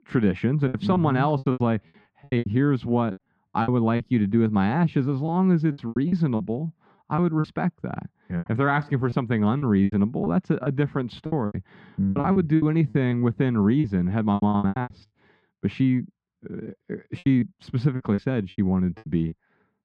traditions and if someone mm-hmm. else is like hey here's what i would like you to do with my ashes as long as it's reasonable i would respect that yeah. if they're asking for something unreasonable that's a, a different story mm-hmm. but i would do anything within reason had my mom asked but she uh, she specifically said she wanted to be